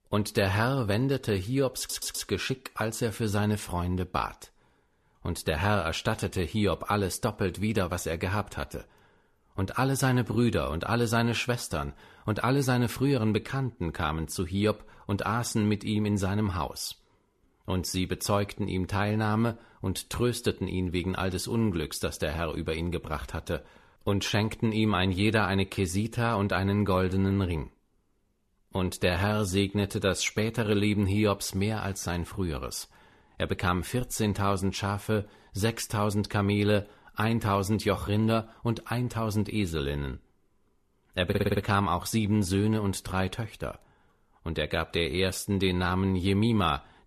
Und der Herr wendete Hiobs Geschick, als er für seine Freunde bat. Und der Herr erstattete Hiob alles doppelt wieder, was er gehabt hatte. Und alle seine Brüder und alle seine Schwestern und alle seine früheren Bekannten kamen zu Hiob und aßen mit ihm in seinem Haus. Und sie bezeugten ihm Teilnahme und trösteten ihn wegen all des Unglücks, das der Herr über ihn gebracht hatte, und schenkten ihm ein jeder eine Kesita und einen goldenen Ring. Und der Herr segnete das spätere Leben Hiobs mehr als sein früheres, er bekam vierzehntausend Schafe, sechstausend Kamele, eintausend Jochrinder und eintausend Eselinnen. Er bekam auch sieben Söhne und drei Töchter, und er gab der ersten den Namen Jemima,